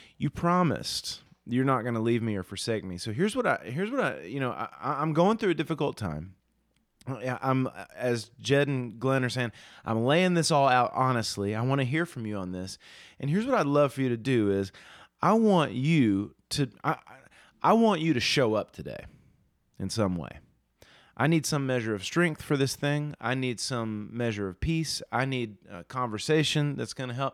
you promised you're not going to leave me or forsake me." So here's what I here's what I you know I, I'm going through a difficult time yeah I'm as Jed and Glenn are saying, I'm laying this all out honestly. I want to hear from you on this. And here's what I'd love for you to do is I want you to I, I want you to show up today in some way. I need some measure of strength for this thing. I need some measure of peace. I need a conversation that's going to help.